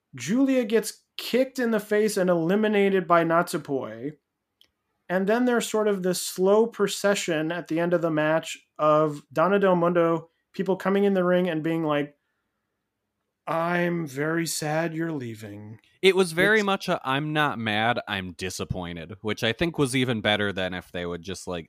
Julia gets kicked in the face and eliminated by Natsupoi. And then there's sort of this slow procession at the end of the match of Donna Del Mundo, people coming in the ring and being like, I'm very sad you're leaving. It was very it's- much a, I'm not mad, I'm disappointed, which I think was even better than if they would just